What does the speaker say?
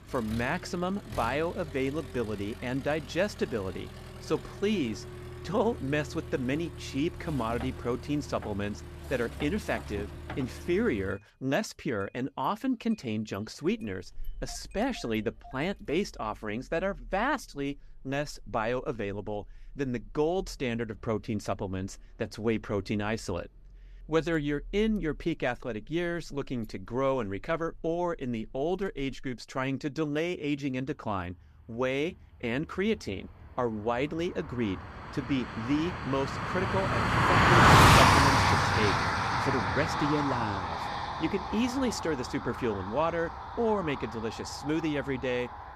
for maximum bioavailability and digestibility. So please, don't mess with the many cheap commodity protein supplements that are ineffective, inferior, less pure, and often contain junk sweeteners, especially the plant based offerings that are vastly less bioavailable than the gold standard of protein supplements that's whey protein isolate. Whether you're in your peak athletic years looking to grow and recover, or in the older age groups trying to delay aging and decline, whey and creatine. Are widely agreed to be the most critical and effective supplements to take for the rest of your life. You can easily stir the superfuel in water or make a delicious smoothie every day.